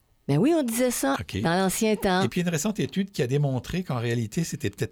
Mais oui, on disait ça okay. dans l'ancien temps. Et puis une récente étude qui a démontré qu'en réalité c'était